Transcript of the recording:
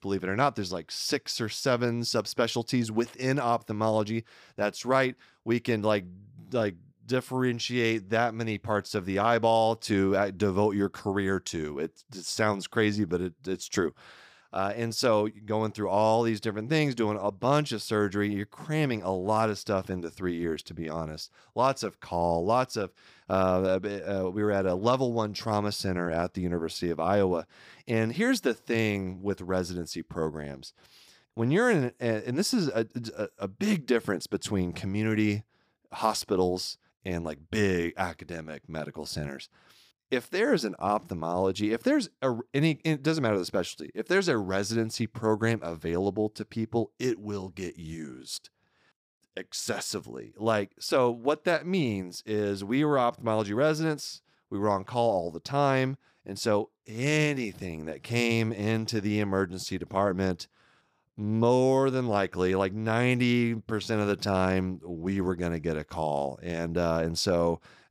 believe it or not, there's like six or seven subspecialties within ophthalmology. That's right. We can like like differentiate that many parts of the eyeball to uh, devote your career to. It, it sounds crazy, but it it's true. Uh, and so, going through all these different things, doing a bunch of surgery, you're cramming a lot of stuff into three years, to be honest. Lots of call, lots of. Uh, uh, we were at a level one trauma center at the University of Iowa. And here's the thing with residency programs when you're in, and this is a, a, a big difference between community hospitals and like big academic medical centers. If there's an ophthalmology, if there's a, any, it doesn't matter the specialty, if there's a residency program available to people, it will get used excessively. Like, so what that means is we were ophthalmology residents, we were on call all the time. And so anything that came into the emergency department, more than likely, like 90% of the time, we were going to get a call. And, uh, and so,